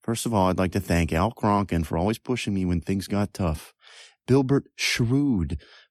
first of all i'd like to thank al cronken for always pushing me when things got tough bilbert shrewd